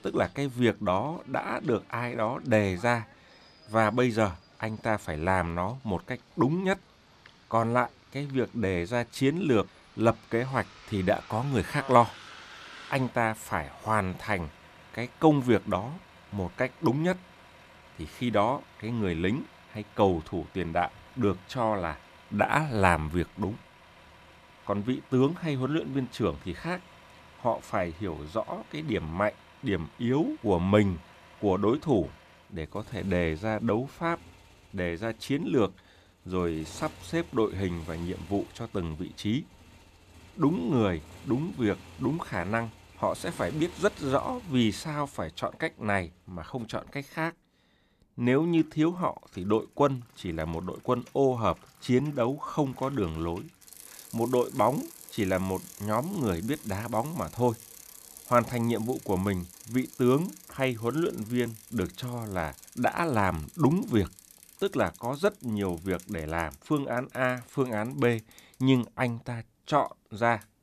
tức là cái việc đó đã được ai đó đề ra và bây giờ anh ta phải làm nó một cách đúng nhất còn lại cái việc đề ra chiến lược lập kế hoạch thì đã có người khác lo anh ta phải hoàn thành cái công việc đó một cách đúng nhất thì khi đó cái người lính hay cầu thủ tiền đạo được cho là đã làm việc đúng. Còn vị tướng hay huấn luyện viên trưởng thì khác, họ phải hiểu rõ cái điểm mạnh, điểm yếu của mình, của đối thủ để có thể đề ra đấu pháp, đề ra chiến lược rồi sắp xếp đội hình và nhiệm vụ cho từng vị trí. Đúng người, đúng việc, đúng khả năng họ sẽ phải biết rất rõ vì sao phải chọn cách này mà không chọn cách khác. Nếu như thiếu họ thì đội quân chỉ là một đội quân ô hợp, chiến đấu không có đường lối. Một đội bóng chỉ là một nhóm người biết đá bóng mà thôi. Hoàn thành nhiệm vụ của mình, vị tướng hay huấn luyện viên được cho là đã làm đúng việc, tức là có rất nhiều việc để làm, phương án A, phương án B, nhưng anh ta chọn ra